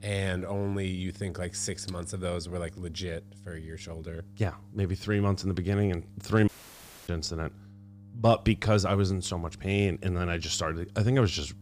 And only, you think, like six months of those were like legit for your shoulder? Yeah, maybe three months in the beginning and three each incident. But because I was in so much pain, and then I just started, I think I was just